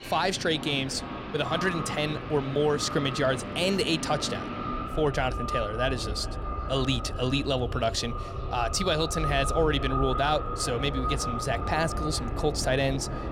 five straight games with 110 or more scrimmage yards and a touchdown for jonathan taylor that is just elite elite level production uh, ty hilton has already been ruled out so maybe we get some zach pascal some colts tight ends